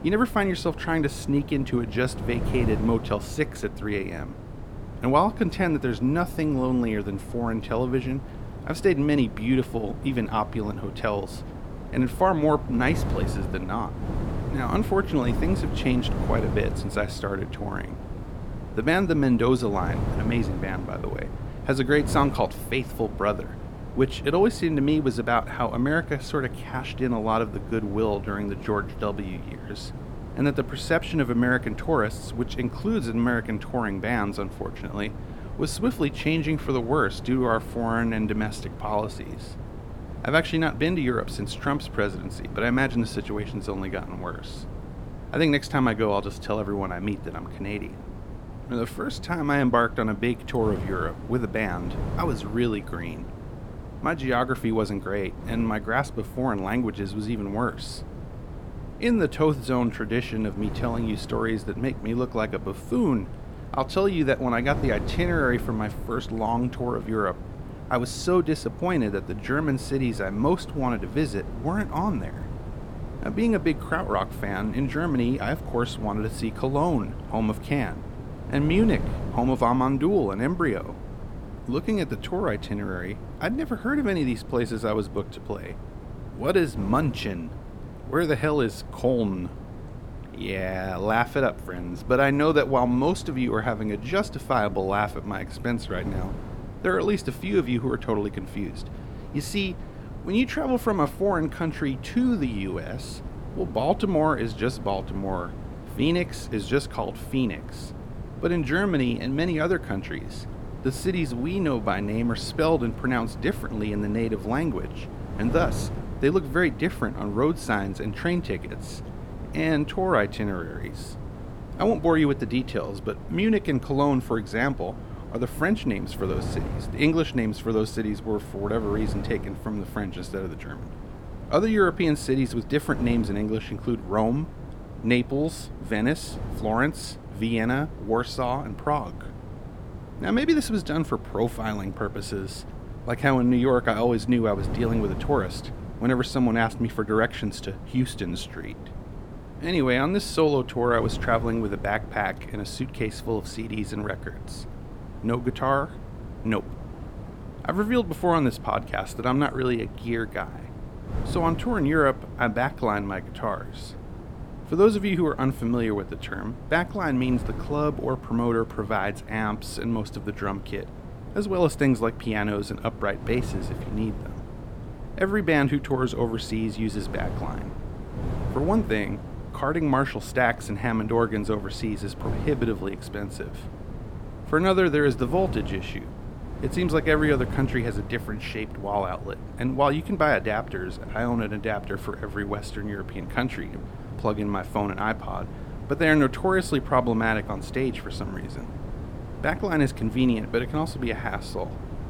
you never find yourself trying to sneak into a just vacated Motel 6 at 3 a.m. And while I'll contend that there's nothing lonelier than foreign television, I've stayed in many beautiful, even opulent hotels. And in far more nice places than not. Now, unfortunately, things have changed quite a bit since I started touring. The band The Mendoza Line, an amazing band by the way, has a great song called Faithful Brother, which it always seemed to me was about how America sort of cashed in a lot of the goodwill during the George W. years, and that the perception of American tourists, which includes American touring bands, unfortunately, was swiftly changing for the worse due to our foreign and domestic policies i've actually not been to europe since trump's presidency but i imagine the situation's only gotten worse i think next time i go i'll just tell everyone i meet that i'm canadian. Now, the first time i embarked on a big tour of europe with a band i was really green my geography wasn't great and my grasp of foreign languages was even worse in the toth zone tradition of me telling you stories that make me look like a buffoon i'll tell you that when i got the itinerary for my first long tour of europe. I was so disappointed that the German cities I most wanted to visit weren't on there. Now, being a big Krautrock fan, in Germany I of course wanted to see Cologne, home of Cannes, and Munich, home of Amandoule and Embryo. Looking at the tour itinerary, I'd never heard of any of these places I was booked to play. What is München? Where the hell is Köln? Yeah, laugh it up, friends, but I know that while most of you are having a justifiable laugh at my expense right now, there are at least a few of you who are totally confused. You see, when you travel from a foreign country to the U.S., well, Baltimore is just Baltimore. Phoenix is just called Phoenix. But in Germany and many other countries, the cities we know by name are spelled and pronounced differently in the native language, and thus they look very different on road signs and train tickets and tour itineraries. I won't bore you with the details, but Munich and Cologne, for example, are the French names for those cities. The English names for those cities were, for whatever reason, taken from the French instead of the German. Other European cities with different names in English include Rome, Naples, Venice, Florence, Vienna, Warsaw, and Prague. Now, maybe this was done for profiling purposes, like how in New York I always knew I was dealing with a tourist whenever someone asked me for directions to Houston Street. Anyway, on this solo tour, I was traveling with a backpack and a suitcase full of CDs and records. No guitar? Nope. I've revealed before on this podcast that I'm not really a gear guy, so on tour in Europe, I backline my guitars. For those of you who are unfamiliar with the term, backline means the club or promoter provides amps and most of the drum kit, as well as things like pianos and upright basses if you need them. Every band who tours overseas uses backline. For one thing, carting Marshall Stacks and Hammond organs overseas is prohibitively expensive. For another, there is the voltage issue. It seems like every other country has a different shaped wall outlet, and while you can buy adapters, I own an adapter for every Western European country to plug in my phone and iPod, but they are notoriously problematic on stage for some reason. Backline is convenient, but it can also be a hassle,